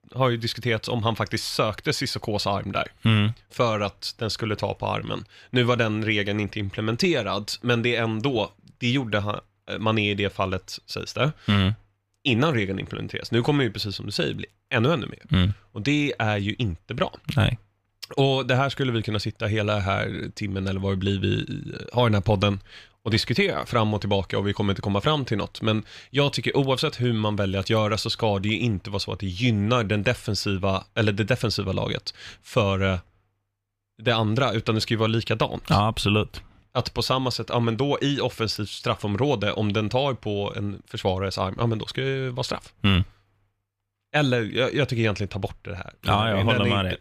har ju diskuterats om han faktiskt sökte Cicicos arm där, mm. för att den skulle ta på armen. Nu var den regeln inte implementerad, men det är ändå, det gjorde han, man är i det fallet, sägs det, mm. innan regeln implementeras. Nu kommer ju precis som du säger, bli ännu, ännu mer. Mm. Och det är ju inte bra. Nej. Och det här skulle vi kunna sitta hela den här timmen eller vad det blir vi har i den här podden och diskutera fram och tillbaka och vi kommer inte komma fram till något. Men jag tycker oavsett hur man väljer att göra så ska det ju inte vara så att det gynnar den defensiva, eller det defensiva laget för det andra, utan det ska ju vara likadant. Ja, absolut. Att på samma sätt, ja men då i offensivt straffområde, om den tar på en försvarares arm, ja men då ska ju vara straff. Mm. Eller, jag, jag tycker egentligen ta bort det här. Ja, jag den håller med dig.